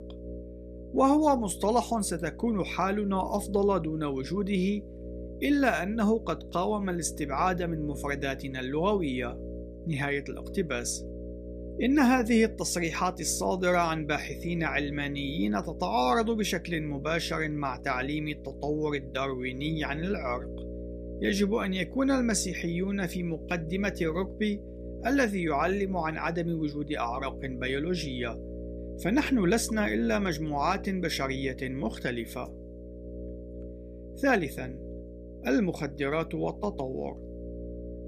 وهو مصطلح ستكون حالنا أفضل دون وجوده، إلا أنه قد قاوم الاستبعاد من مفرداتنا اللغوية. نهاية الاقتباس. إن هذه التصريحات الصادرة عن باحثين علمانيين تتعارض بشكل مباشر مع تعليم التطور الدارويني عن العرق. يجب أن يكون المسيحيون في مقدمة الركب الذي يعلم عن عدم وجود أعراق بيولوجية، فنحن لسنا إلا مجموعات بشرية مختلفة. ثالثاً: المخدرات والتطور.